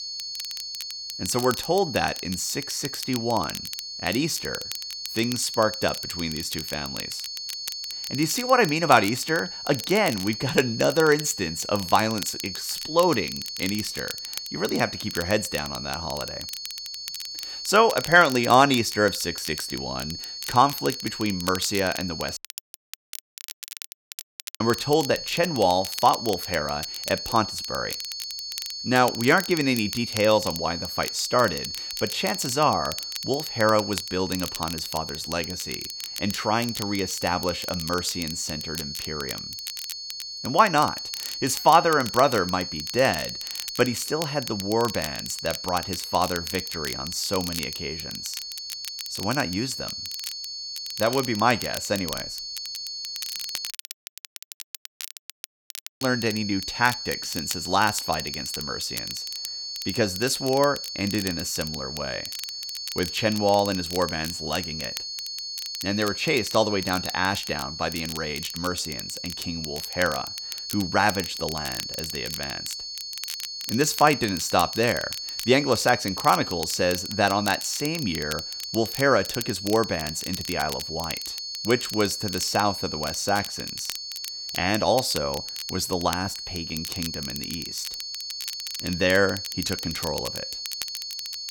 and so we're told that in 661 at easter things sparked up between these two families and do you see what i mean about easter again we've got another instance of violence exploding in easter you really have to keep your heads down on that holiday so apparently on easter of 661 conflict between mercia and the west and we're told that chenwal fought wulfhere at Pontesbury. Now, we aren't given any details on why the fight started, but chances are Wolf Hera was building upon his father's legacy and trying to reestablish a Mercian-centered Imperium. And why not? His father and brother might be dead, but he still had the warbands that brought his father victory on so many occasions. So why not use them? That would be my guess anyways. learned any new tactics since his last fight against the Mercians, because this war ended in a similar way, with Chenwal and his warbands legging it, and they were chased all the way down to Ashdown by the enraged Mercians and King Wolfhera, who ravaged the land as they advanced. And this fight didn't stop there. The Anglo-Saxon Chronicle says that on that same year, Wolfhara took his warbands into the Isle of Wight, which was to the south of the West Saxons. And also was the last pagan kingdom in the East. And there he took control of it.